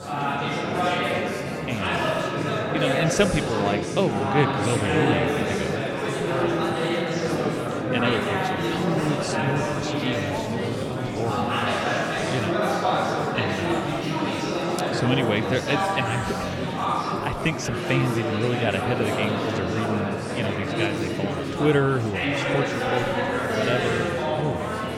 And you know, and some people were like, "Oh, well good cuz it'll be really easy to go." Right. And other folks were like, "No, it's more prestigious to go to a Florida Bowl, you know." And uh so, anyways, and I, I think some fans even really got ahead of the game because they're reading, you know, these guys they follow on Twitter who are sports reporters or whatever. And they say, oh,